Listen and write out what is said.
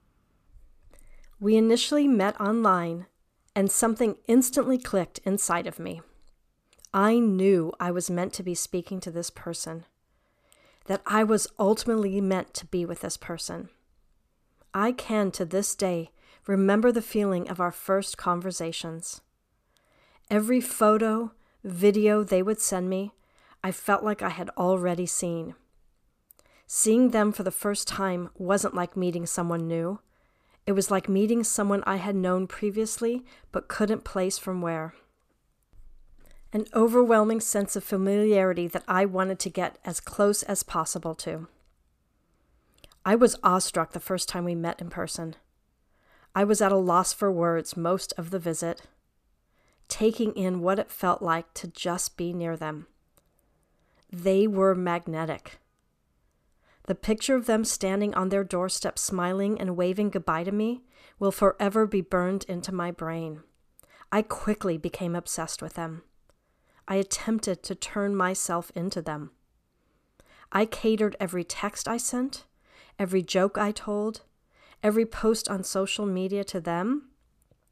We initially met online, and something instantly clicked inside of me. I knew I was meant to be speaking to this person, that I was ultimately meant to be with this person. I can to this day remember the feeling of our first conversations. Every photo, video they would send me, I felt like I had already seen. Seeing them for the first time wasn't like meeting someone new, it was like meeting someone I had known previously but couldn't place from where. An overwhelming sense of familiarity that I wanted to get as close as possible to. I was awestruck the first time we met in person. I was at a loss for words most of the visit, taking in what it felt like to just be near them. They were magnetic. The picture of them standing on their doorstep, smiling and waving goodbye to me, will forever be burned into my brain. I quickly became obsessed with them. I attempted to turn myself into them. I catered every text I sent. Every joke I told, every post on social media to them,